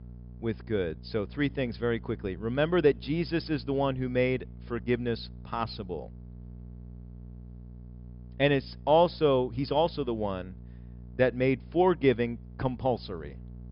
with good. So three things very quickly. Remember that Jesus is the one who made forgiveness possible. And it's also he's also the one that made forgiving compulsory